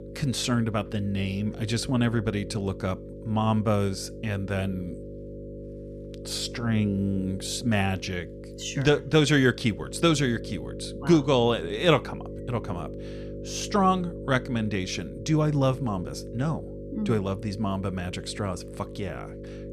concerned about the name i just want everybody to look up mambas and then strings magic sure. the, those are your keywords those are your keywords wow. google it, it'll come up it'll come up strong recommendation do i love mambas no mm-hmm. do i love these mamba magic straws fuck yeah